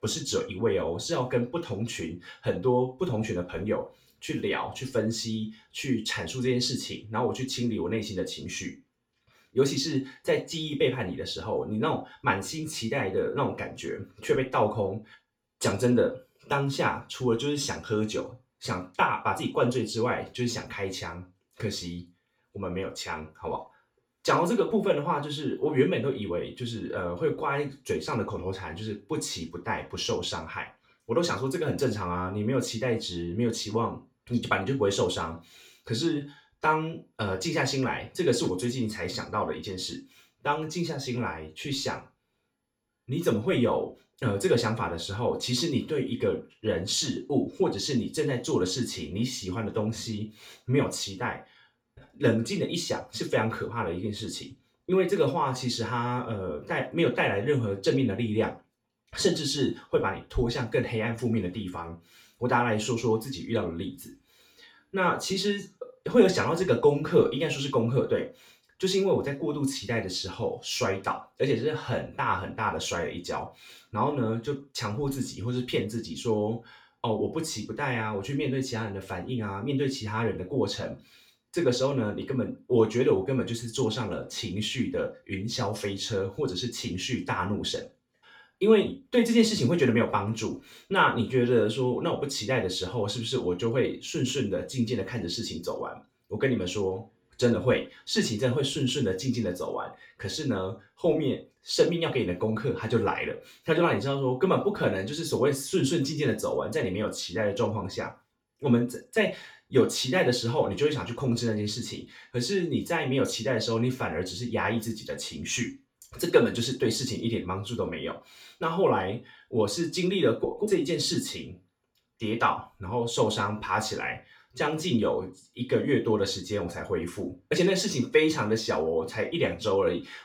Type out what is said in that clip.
是只有一位哦，是要跟不同群很多不同群的朋友去聊、去分析、去阐述这件事情，然后我去清理我内心的情绪。尤其是在记忆背叛你的时候，你那种满心期待的那种感觉却被倒空。讲真的，当下除了就是想喝酒、想大把自己灌醉之外，就是想开枪。可惜我们没有枪，好不好？讲到这个部分的话，就是我原本都以为就是呃会挂在嘴上的口头禅，就是不期不待不受伤害。我都想说这个很正常啊，你没有期待值，没有期望，你就把你就不会受伤。可是当呃，静下心来，这个是我最近才想到的一件事。当静下心来去想，你怎么会有呃这个想法的时候，其实你对一个人、事物，或者是你正在做的事情、你喜欢的东西没有期待，冷静的一想是非常可怕的一件事情。因为这个话其实它呃带没有带来任何正面的力量，甚至是会把你拖向更黑暗、负面的地方。我大家来说说自己遇到的例子，那其实。会有想到这个功课，应该说是功课，对，就是因为我在过度期待的时候摔倒，而且是很大很大的摔了一跤，然后呢，就强迫自己或是骗自己说，哦，我不期不待啊，我去面对其他人的反应啊，面对其他人的过程，这个时候呢，你根本，我觉得我根本就是坐上了情绪的云霄飞车，或者是情绪大怒神。因为对这件事情会觉得没有帮助，那你觉得说，那我不期待的时候，是不是我就会顺顺的、静静的看着事情走完？我跟你们说，真的会，事情真的会顺顺的、静静的走完。可是呢，后面生命要给你的功课，它就来了，它就让你知道说，根本不可能就是所谓顺顺静静的走完，在你没有期待的状况下，我们在在有期待的时候，你就会想去控制那件事情；可是你在没有期待的时候，你反而只是压抑自己的情绪。这根本就是对事情一点帮助都没有。那后来我是经历了过这一件事情，跌倒然后受伤，爬起来将近有一个月多的时间我才恢复。而且那事情非常的小哦，才一两周而已